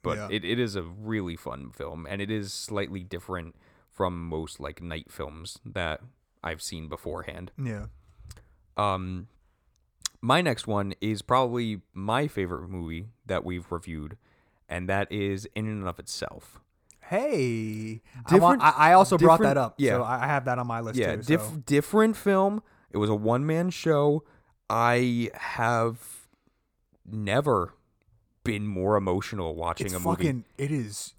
but yeah. it, it is a really fun film and it is slightly different from most like night films that I've seen beforehand. Yeah. Um, my next one is probably my favorite movie that we've reviewed, and that is In and Of Itself. Hey, a, I also brought that up. Yeah, so I have that on my list. Yeah, too, so. diff, different film. It was a one man show. I have never been more emotional watching it's a fucking, movie. It is